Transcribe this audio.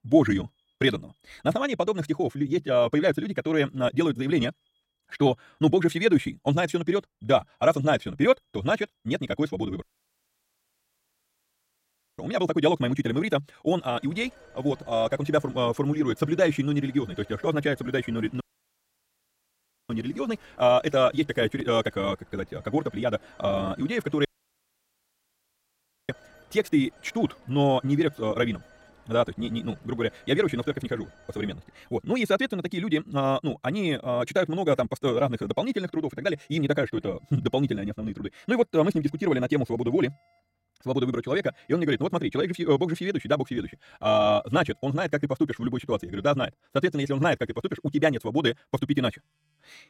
Божию преданного. На основании подобных стихов есть, появляются люди, которые делают заявление, что, ну, Бог же всеведущий, он знает все наперед? Да. А раз он знает все наперед, то значит нет никакой свободы выбора. У меня был такой диалог с моим учителем Иврита. Он а, иудей, вот, а, как он себя фор- а, формулирует, соблюдающий, но не религиозный. То есть, что означает соблюдающий, но, ре- но не религиозный? А, это есть такая, как, как сказать, когорта, плеяда а, иудеев, которые тексты чтут, но не верят раввинам, да, то есть, не, не, ну, грубо говоря, я верующий, но в церковь не хожу по современности, вот. Ну, и, соответственно, такие люди, ну, они читают много там разных дополнительных трудов и так далее, и им не докажут, что это дополнительные, а не основные труды. Ну, и вот мы с ним дискутировали на тему свободы воли, Свобода выбора человека. И он мне говорит, ну вот смотри, человек же, все, Бог же всеведущий, да, Бог всеведущий. А, значит, он знает, как ты поступишь в любой ситуации. Я говорю, да, знает. Соответственно, если он знает, как ты поступишь, у тебя нет свободы поступить иначе.